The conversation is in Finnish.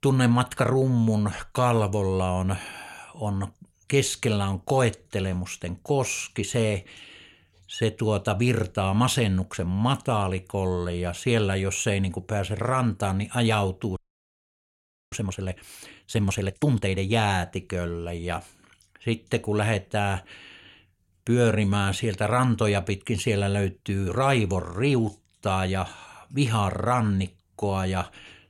tunnematkarummun kalvolla on, on, keskellä on koettelemusten koski, se, se tuota virtaa masennuksen mataalikolle ja siellä, jos ei niin pääse rantaan, niin ajautuu semmoiselle tunteiden jäätikölle ja sitten kun lähdetään pyörimään sieltä rantoja pitkin, siellä löytyy raivon riuttaa ja viharannikkoa rannikkoa ja